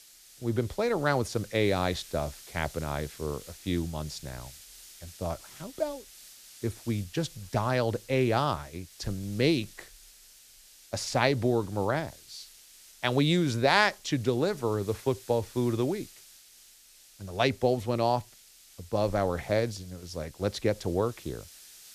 we've been playing around with some AI stuff, Cap and I, for a few months now, and thought, how about if we just dialed AI to make a cyborg moraz and we use that to deliver the football food of the week and the light bulbs went off above our heads and it was like let's get to work here